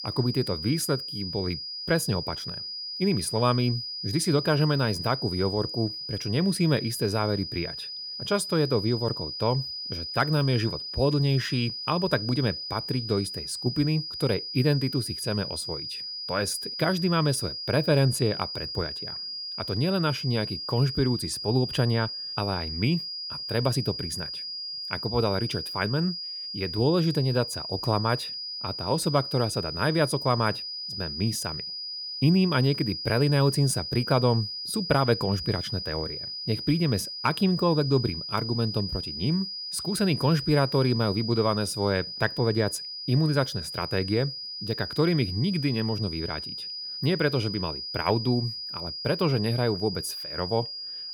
ako by tieto výsledky boli presne opačné. Inými slovami, Vždy si dokážeme nájsť takú výhovorku, prečo nemusíme isté závery prijať. A často je to výhovorkou to, že tak nám je život podlnejší, alebo tak budeme patriť do istej skupiny, ktorej identitu si chceme osvojiť. To jest, každý máme svoje preferencie a predpojatia. A to nielen naši nejakí konšpirujúci spoluobčania, ale aj my a treba si to priznať. Ako povedal Richard Feynman, je dôležité nedať sa oklamať a tá osoba, ktorá sa dá najviac oklamať, sme my sami. Iným a niekedy prelinajúcim sa príkladom sú práve konšpiračné teórie. Nech prídeme s akýmkoľvek dobrým argumentom proti nim. Skúsení konšpirátori majú vybudované svoje, tak povediac, imunizačné stratégie, vďaka ktorým ich nikdy nemôžno vyvrátiť. Nie preto, že by mali pravdu, ale preto, že nehrajú vôbec férovo